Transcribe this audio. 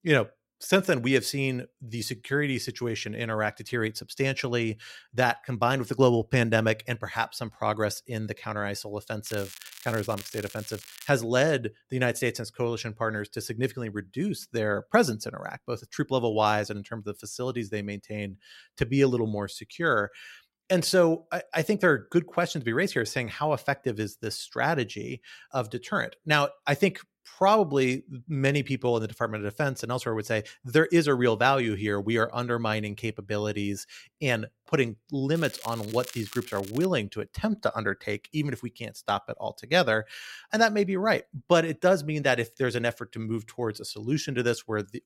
you know. Since then, we have seen the security situation in Iraq deteriorate substantially. That combined with the global pandemic and perhaps some progress in the counter ISIL offensive, counter Islamic State offensive, has led the United States and its coalition partners to significantly reduce their presence in Iraq, both at troop level wise and in terms of the facilities they maintain to be a little more secure. And so I, I think there are good questions to be raised here saying how effective is this strategy of deterrent? Now, I think. Probably many people in the Department of Defense and elsewhere would say there is a real value here. We are undermining capabilities and putting limits on what these groups are willing to attempt to undertake, even if we can't stop it altogether. And that may be right. But it does mean that if there's an effort to move towards a solution to this where the,